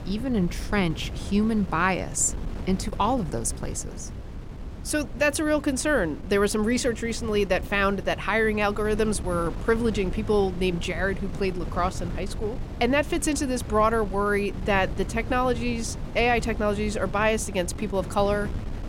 even entrench human bias into all of those places. So that's a real concern. There was some research recently that found that hiring algorithms were privileging people named Jared who played lacrosse in high school. And that fits into this broader worry that the technologies, AI technologies, are biased against people of color,